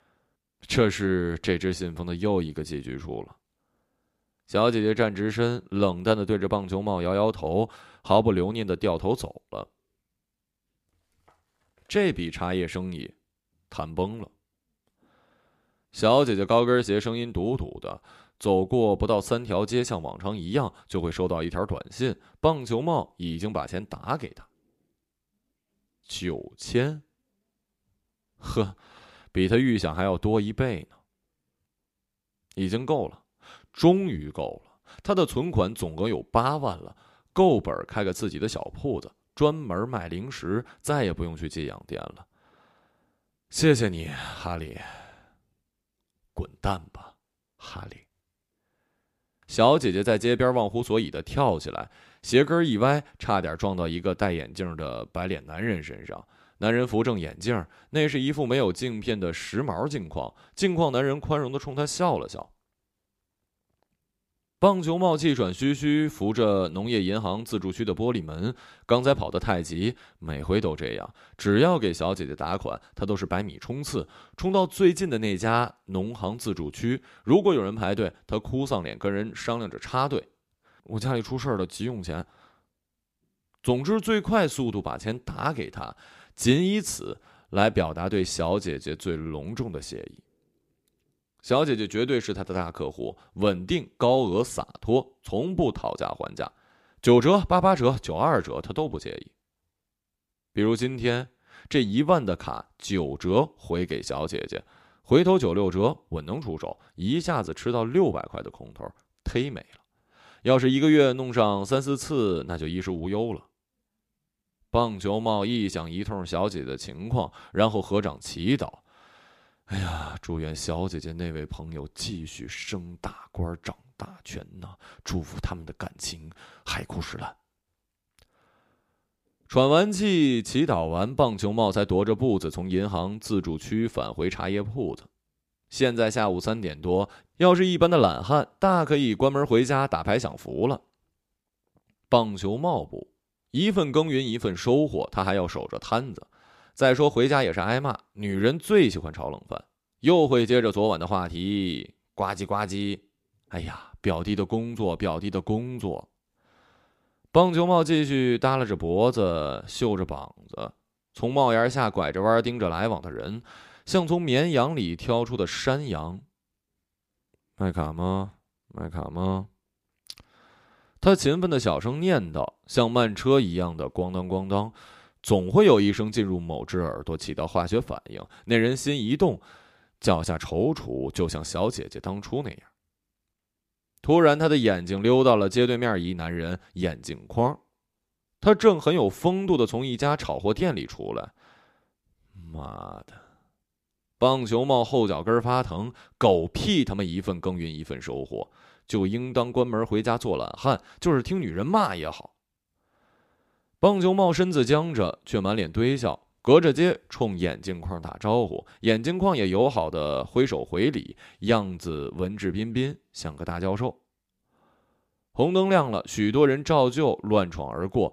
。这是这只信封的又一个结局处了。小姐姐站直身，冷淡的对着棒球帽摇摇头，毫不留念的掉头走了。这笔茶叶生意谈崩了。小姐姐高跟鞋声音笃笃的走过不到三条街，像往常一样就会收到一条短信：棒球帽已经把钱打给他。九千。呵，比他预想还要多一倍呢。已经够了。终于够了，他的存款总额有八万了，够本开个自己的小铺子，专门卖零食，再也不用去寄养店了。谢谢你，哈利。滚蛋吧，哈利！小姐姐在街边忘乎所以的跳起来，鞋跟一歪，差点撞到一个戴眼镜的白脸男人身上。男人扶正眼镜，那是一副没有镜片的时髦镜框。镜框男人宽容的冲她笑了笑。棒球帽气喘吁吁，扶着农业银行自助区的玻璃门。刚才跑得太急，每回都这样。只要给小姐姐打款，她都是百米冲刺，冲到最近的那家农行自助区。如果有人排队，他哭丧脸，跟人商量着插队。我家里出事儿了，急用钱。总之，最快速度把钱打给他，仅以此来表达对小姐姐最隆重的谢意。小姐姐绝对是他的大客户，稳定、高额、洒脱，从不讨价还价。九折、八八折、九二折，他都不介意。比如今天这一万的卡，九折回给小姐姐，回头九六折，我能出手，一下子吃到六百块的空头，忒美了。要是一个月弄上三四次，那就衣食无忧了。棒球帽一想一通小姐姐的情况，然后合掌祈祷。哎呀，祝愿小姐姐那位朋友继续升大官、掌大权呐、啊！祝福他们的感情海枯石烂。喘完气，祈祷完，棒球帽才踱着步子从银行自助区返回茶叶铺子。现在下午三点多，要是一般的懒汉，大可以关门回家打牌享福了。棒球帽不，一份耕耘一份收获，他还要守着摊子。再说回家也是挨骂，女人最喜欢炒冷饭，又会接着昨晚的话题呱唧呱唧。哎呀，表弟的工作，表弟的工作。棒球帽继续耷拉着脖子，嗅着膀子，从帽檐下拐着弯盯着来往的人，像从绵羊里挑出的山羊。麦卡吗？麦卡吗？他勤奋的小声念叨，像慢车一样的咣当咣当。总会有一声进入某只耳朵，起到化学反应。那人心一动，脚下踌躇，就像小姐姐当初那样。突然，他的眼睛溜到了街对面一男人眼镜框，他正很有风度地从一家炒货店里出来。妈的，棒球帽后脚跟发疼，狗屁！他妈，一份耕耘一份收获，就应当关门回家做懒汉，就是听女人骂也好。棒球帽身子僵着，却满脸堆笑，隔着街冲眼镜框打招呼。眼镜框也友好的挥手回礼，样子文质彬彬，像个大教授。红灯亮了，许多人照旧乱闯而过